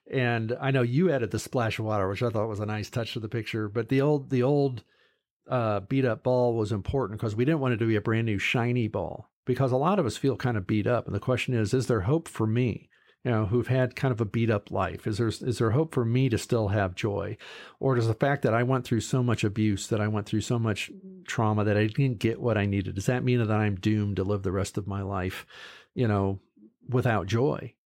and i know you added the splash of water which i thought was a nice touch to the picture but the old the old uh beat up ball was important because we didn't want it to be a brand new shiny ball because a lot of us feel kind of beat up and the question is is there hope for me you know, who've had kind of a beat up life. Is there, is there hope for me to still have joy? Or does the fact that I went through so much abuse, that I went through so much trauma that I didn't get what I needed, does that mean that I'm doomed to live the rest of my life, you know, without joy?